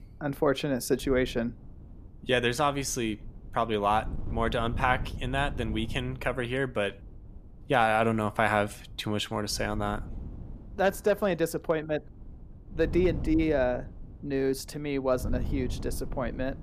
unfortunate situation. Yeah, there's obviously probably a lot more to unpack in that than we can cover here, but yeah, I don't know if I have too much more to say on that. That's definitely a disappointment. The D D uh News to me wasn't a huge disappointment.